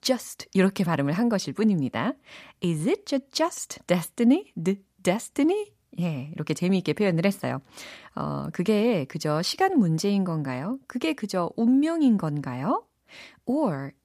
just 이렇게 발음을 한 것일 뿐입니다. Is it ju- just destiny? The destiny? 예, yeah, 이렇게 재미있게 표현을 했어요. 어, 그게 그저 시간 문제인 건가요? 그게 그저 운명인 건가요? Or